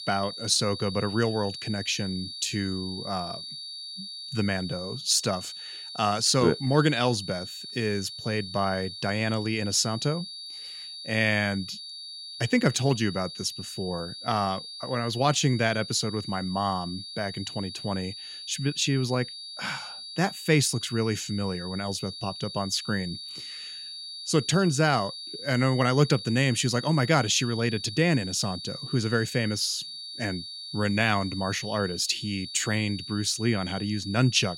Ahsoka, but a real world connection to uh, the Mando stuff. Uh, so yeah. Morgan Elsbeth is played by Diana Lee Inosanto. And I think I've told you about this before. Uh, when I was watching that episode with my mom back in 2020, she, she was like, ah, that face looks really familiar when Elsbeth popped up on screen. So it turns out, and when i looked up the name she was like oh my god is she related to dan innocento who is a very famous and renowned martial artist he trained bruce lee on how to use